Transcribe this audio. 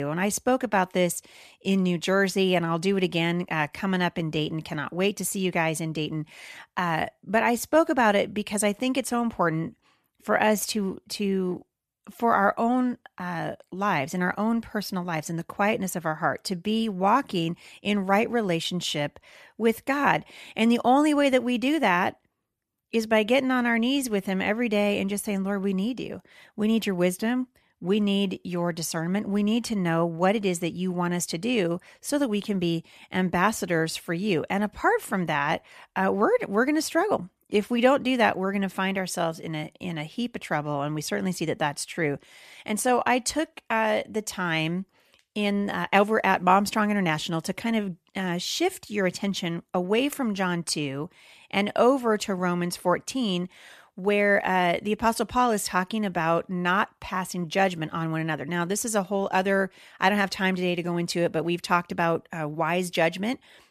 And I spoke about this in New Jersey, and I'll do it again uh, coming up in Dayton. Cannot wait to see you guys in Dayton. Uh, but I spoke about it because I think it's so important for us to to. For our own uh, lives and our own personal lives and the quietness of our heart to be walking in right relationship with God. And the only way that we do that is by getting on our knees with Him every day and just saying, Lord, we need you. We need your wisdom. We need your discernment. We need to know what it is that you want us to do so that we can be ambassadors for you. And apart from that, uh, we're, we're going to struggle. If we don't do that, we're going to find ourselves in a in a heap of trouble, and we certainly see that that's true. And so, I took uh, the time in uh, over at Bombstrong International to kind of uh, shift your attention away from John two and over to Romans fourteen, where uh, the apostle Paul is talking about not passing judgment on one another. Now, this is a whole other. I don't have time today to go into it, but we've talked about uh, wise judgment.